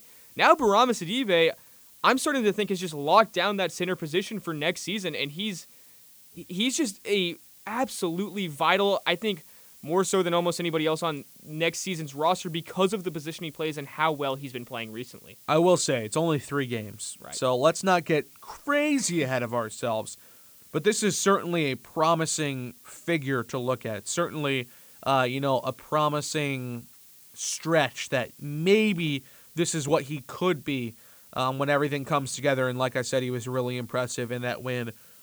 Now Barama Sidibe, I'm starting to think has just locked down that center position for next season, and he's he's just a Absolutely vital. I think more so than almost anybody else on next season's roster because of the position he plays and how well he's been playing recently. I will say it's only three games. Right. So let's not get crazy ahead of ourselves. But this is certainly a promising figure to look at. Certainly, uh, you know, a promising stretch that maybe this is what he could be um, when everything comes together. And like I said, he was really impressive in that win.